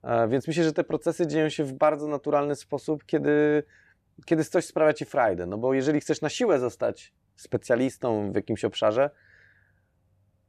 więc myślę, że te procesy dzieją się w bardzo naturalny sposób, kiedy Kiedyś coś sprawia ci frajdę, no bo jeżeli chcesz na siłę zostać specjalistą w jakimś obszarze,